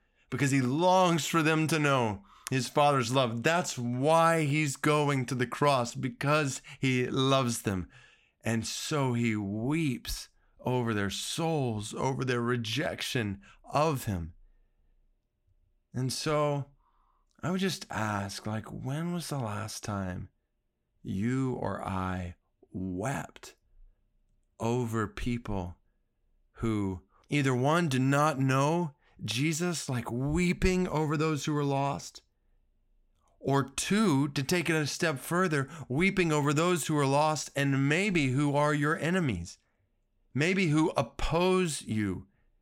because he longs for them to know his father's love. That's why he's going to the cross, because he loves them. And so he weeps over their souls, over their rejection of him. And so. I would just ask, like, when was the last time you or I wept over people who either one, did not know Jesus, like weeping over those who were lost, or two, to take it a step further, weeping over those who are lost and maybe who are your enemies, maybe who oppose you,